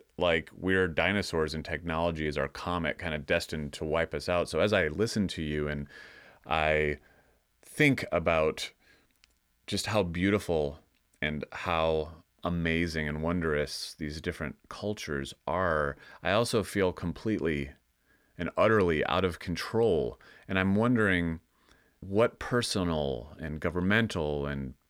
like we're dinosaurs and technology is our comet, kind of destined to wipe us out. so as i listen to you and i think about just how beautiful and how amazing and wondrous these different cultures are, i also feel completely, and utterly out of control and i'm wondering what personal and governmental and